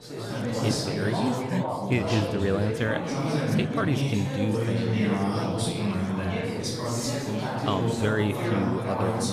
it varies is the real answer state parties can do things in ways that um, very few other